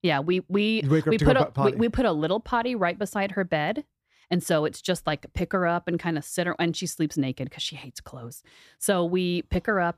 Yeah, we we we, wake up we put a, we, we put a little potty right beside her bed. And so it's just like pick her up and kind of sit her, and she sleeps naked because she hates clothes. So we pick her up